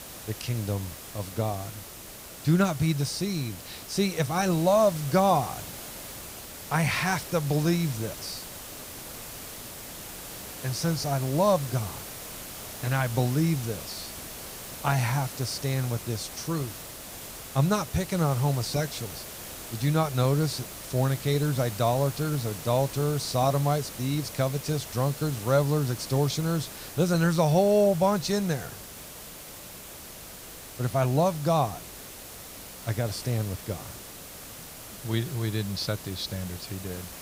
the kingdom of God. Do not be deceived. See, if I love God, I have to believe this. And since I love God and I believe this, I have to stand with this truth. I'm not picking on homosexuals. Did you not notice fornicators, idolaters, adulterers, sodomites, thieves, covetous, drunkards, revelers, extortioners? Listen, there's a whole bunch in there. But if I love God, I got to stand with God. We, we didn't set these standards, He did.